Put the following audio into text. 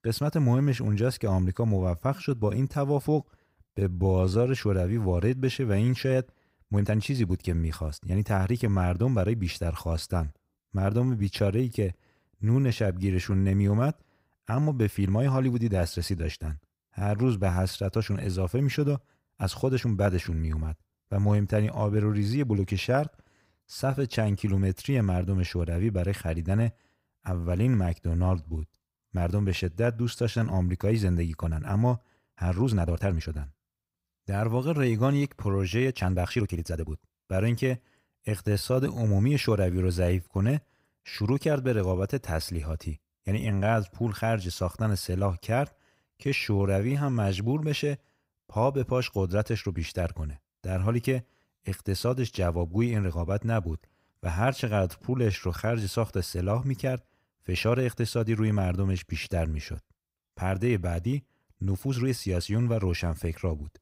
قسمت مهمش اونجاست که آمریکا موفق شد با این توافق به بازار شوروی وارد بشه و این شاید مهمترین چیزی بود که میخواست یعنی تحریک مردم برای بیشتر خواستن مردم ای که نون شبگیرشون نمیومد اما به فیلم های هالیوودی دسترسی داشتن. هر روز به حسرتاشون اضافه میشد و از خودشون بدشون میومد و مهمترین آبروریزی بلوک شرق صف چند کیلومتری مردم شوروی برای خریدن اولین مکدونالد بود. مردم به شدت دوست داشتن آمریکایی زندگی کنن اما هر روز ندارتر می شدن. در واقع ریگان یک پروژه چند بخشی رو کلید زده بود برای اینکه اقتصاد عمومی شوروی رو ضعیف کنه شروع کرد به رقابت تسلیحاتی یعنی اینقدر پول خرج ساختن سلاح کرد که شوروی هم مجبور بشه پا به پاش قدرتش رو بیشتر کنه در حالی که اقتصادش جوابگوی این رقابت نبود و هر چقدر پولش رو خرج ساخت سلاح میکرد فشار اقتصادی روی مردمش بیشتر میشد. پرده بعدی نفوذ روی سیاسیون و روشنفکرا بود